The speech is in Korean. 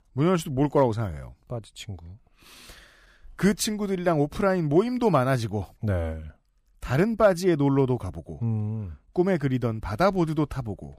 문현 씨도 모를 거라고 생각해요. 빠지 친구. 그 친구들이랑 오프라인 모임도 많아지고, 네. 다른 빠지에 놀러도 가보고, 음. 꿈에 그리던 바다보드도 타보고,